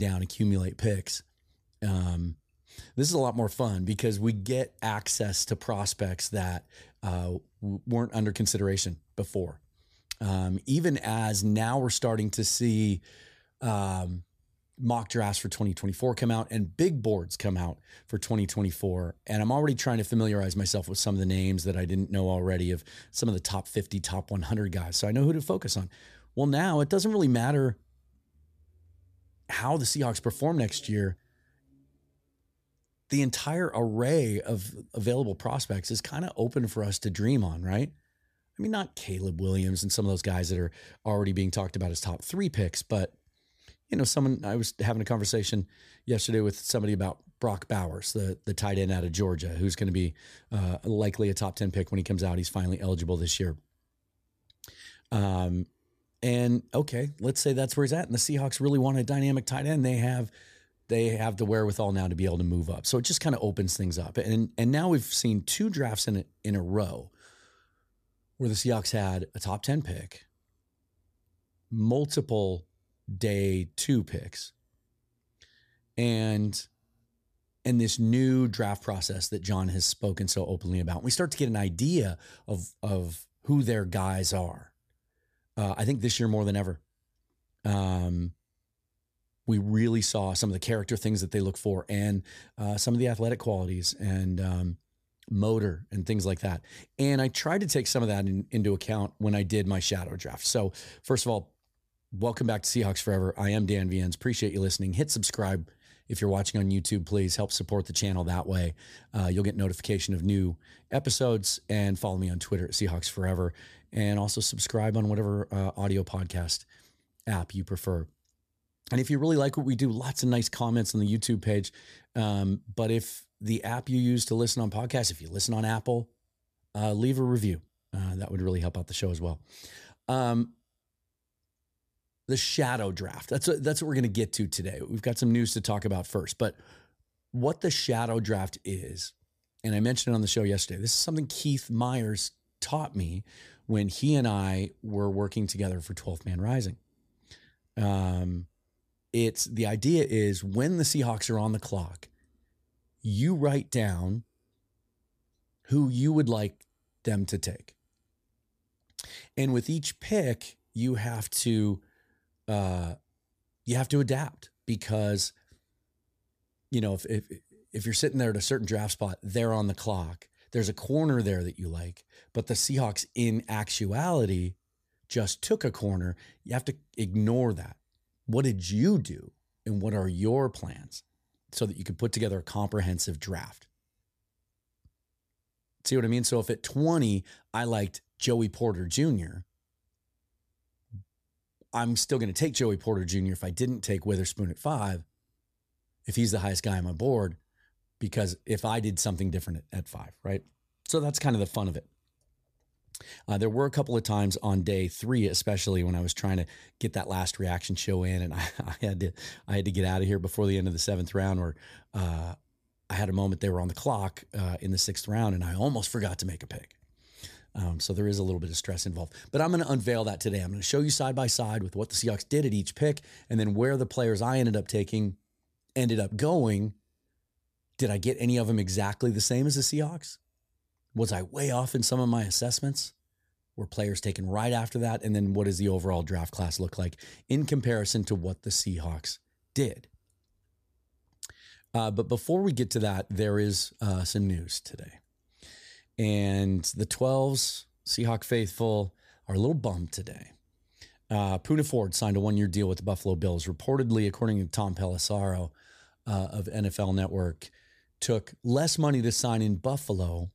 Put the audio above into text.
accumulate picks. Um, this is a lot more fun because we get access to prospects that uh, weren't under consideration before. Um, even as now we're starting to see um, mock drafts for 2024 come out and big boards come out for 2024. And I'm already trying to familiarize myself with some of the names that I didn't know already of some of the top 50, top 100 guys. So I know who to focus on. Well, now it doesn't really matter how the Seahawks perform next year. The entire array of available prospects is kind of open for us to dream on, right? I mean, not Caleb Williams and some of those guys that are already being talked about as top three picks, but, you know, someone, I was having a conversation yesterday with somebody about Brock Bowers, the, the tight end out of Georgia, who's going to be uh, likely a top 10 pick when he comes out. He's finally eligible this year. Um, and okay, let's say that's where he's at, and the Seahawks really want a dynamic tight end. They have, they have the wherewithal now to be able to move up. So it just kind of opens things up. And, and now we've seen two drafts in a, in a row where the Seahawks had a top ten pick, multiple day two picks, and and this new draft process that John has spoken so openly about. We start to get an idea of of who their guys are. Uh, I think this year more than ever. Um, we really saw some of the character things that they look for and uh, some of the athletic qualities and um, motor and things like that. And I tried to take some of that in, into account when I did my shadow draft. So, first of all, welcome back to Seahawks Forever. I am Dan Vienz. Appreciate you listening. Hit subscribe if you're watching on youtube please help support the channel that way uh, you'll get notification of new episodes and follow me on twitter at seahawks forever and also subscribe on whatever uh, audio podcast app you prefer and if you really like what we do lots of nice comments on the youtube page um, but if the app you use to listen on podcasts if you listen on apple uh, leave a review uh, that would really help out the show as well um, the shadow draft. That's what, that's what we're gonna to get to today. We've got some news to talk about first, but what the shadow draft is, and I mentioned it on the show yesterday. This is something Keith Myers taught me when he and I were working together for 12th Man Rising. Um, it's the idea is when the Seahawks are on the clock, you write down who you would like them to take, and with each pick, you have to. Uh, you have to adapt because you know if, if if you're sitting there at a certain draft spot, they're on the clock. There's a corner there that you like, but the Seahawks, in actuality, just took a corner. You have to ignore that. What did you do, and what are your plans so that you can put together a comprehensive draft? See what I mean. So if at twenty I liked Joey Porter Jr. I'm still going to take Joey Porter Jr. If I didn't take Witherspoon at five, if he's the highest guy I'm on my board, because if I did something different at five, right? So that's kind of the fun of it. Uh, there were a couple of times on day three, especially when I was trying to get that last reaction show in, and I, I had to I had to get out of here before the end of the seventh round, or uh, I had a moment they were on the clock uh, in the sixth round, and I almost forgot to make a pick. Um, so, there is a little bit of stress involved. But I'm going to unveil that today. I'm going to show you side by side with what the Seahawks did at each pick and then where the players I ended up taking ended up going. Did I get any of them exactly the same as the Seahawks? Was I way off in some of my assessments? Were players taken right after that? And then, what does the overall draft class look like in comparison to what the Seahawks did? Uh, but before we get to that, there is uh, some news today and the 12s, seahawk faithful, are a little bummed today. Uh, puna ford signed a one-year deal with the buffalo bills, reportedly, according to tom palisaro uh, of nfl network, took less money to sign in buffalo uh,